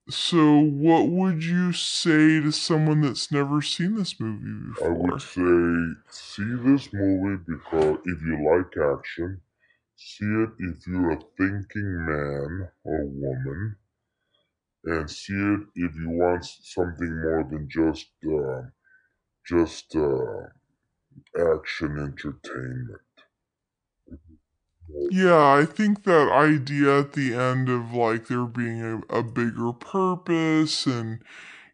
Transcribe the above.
so, what would you say to someone that's never seen this movie before? I would say see this movie because if you like action, see it. If you're a thinking man or woman, and see it if you want something more than just uh, just uh, action entertainment. Yeah, I think that idea at the end of like there being a, a bigger purpose and